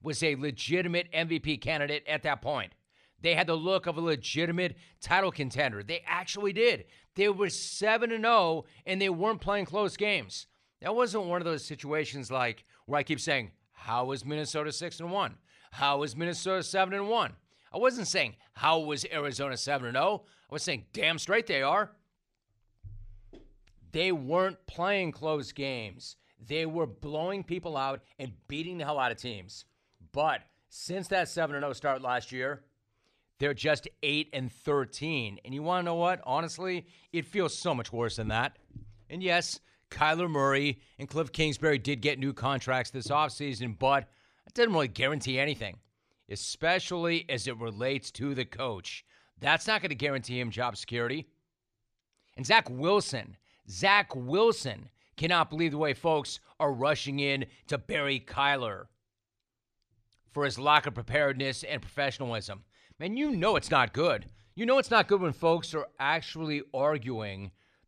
was a legitimate MVP candidate at that point. They had the look of a legitimate title contender. They actually did. They were 7 0, and they weren't playing close games. That wasn't one of those situations like where i keep saying how was minnesota 6 and 1 how was minnesota 7 and 1 i wasn't saying how was arizona 7 and 0 i was saying damn straight they are they weren't playing close games they were blowing people out and beating the hell out of teams but since that 7 and 0 start last year they're just 8 and 13 and you want to know what honestly it feels so much worse than that and yes Kyler Murray and Cliff Kingsbury did get new contracts this offseason, but it does not really guarantee anything, especially as it relates to the coach. That's not going to guarantee him job security. And Zach Wilson, Zach Wilson, cannot believe the way folks are rushing in to bury Kyler for his lack of preparedness and professionalism. Man, you know it's not good. You know it's not good when folks are actually arguing